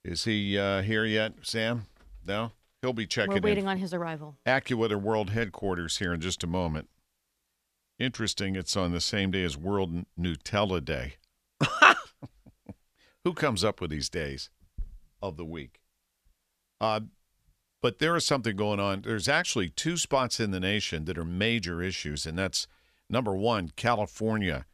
is he uh, here yet sam no he'll be checking we're waiting in waiting on his arrival accuweather world headquarters here in just a moment interesting it's on the same day as world N- nutella day who comes up with these days of the week uh, but there is something going on. There's actually two spots in the nation that are major issues, and that's number one, California,